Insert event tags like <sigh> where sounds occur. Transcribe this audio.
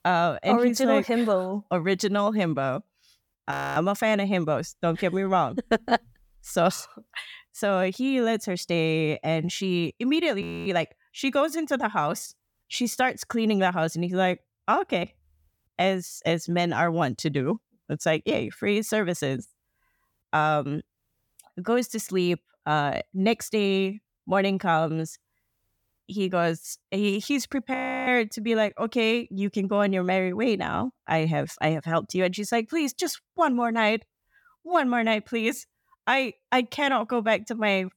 uh, original like, himbo original himbo i'm a fan of himbos don't get me wrong <laughs> so so he lets her stay and she immediately like she goes into the house she starts cleaning the house and he's like oh, okay as as men are wont to do it's like yay free services um goes to sleep uh next day morning comes he goes he, he's prepared to be like okay you can go on your merry way now i have i have helped you and she's like please just one more night one more night please i i cannot go back to my